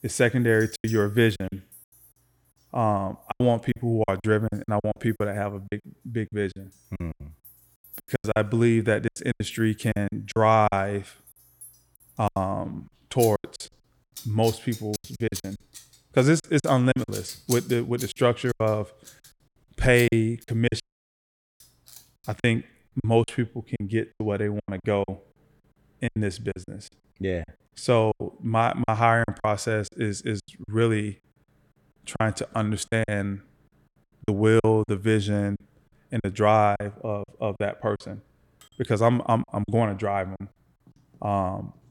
Is secondary to your vision. Um, I want people who are driven, and I want people that have a big big vision, hmm. because I believe that this industry can drive um, towards most people's vision. Cause it's it's unlimited with the with the structure of pay commissions, I think most people can get to where they want to go in this business. Yeah. So my my hiring process is is really trying to understand the will, the vision, and the drive of of that person, because I'm I'm I'm going to drive them. Um,